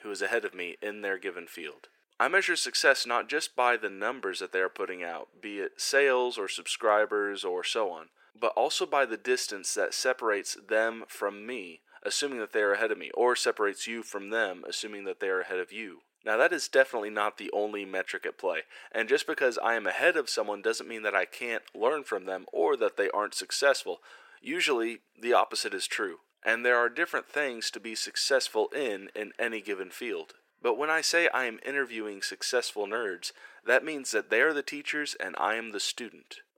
is ahead of me in their given field. I measure success not just by the numbers that they are putting out, be it sales or subscribers or so on, but also by the distance that separates them from me. Assuming that they are ahead of me, or separates you from them, assuming that they are ahead of you. Now, that is definitely not the only metric at play, and just because I am ahead of someone doesn't mean that I can't learn from them or that they aren't successful. Usually, the opposite is true, and there are different things to be successful in in any given field. But when I say I am interviewing successful nerds, that means that they are the teachers and I am the student.